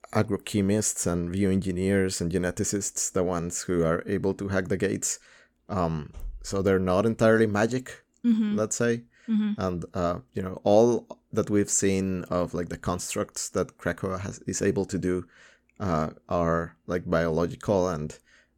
agrochemists and view engineers and geneticists, the ones who are able to hack the gates. Um, so they're not entirely magic, mm-hmm. let's say. Mm-hmm. And uh, you know all that we've seen of like the constructs that Krakoa has is able to do uh, are like biological and